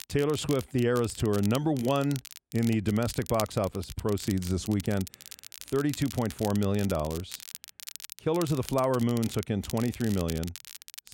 Taylor Swift, the Eras Tour, number one in the domestic box office proceeds this weekend: thirty-two point four million dollars. Killers of the Flower Moon took in twenty-three million.